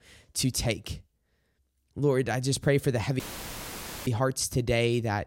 to take. Lord, I just pray for the heavy hearts today that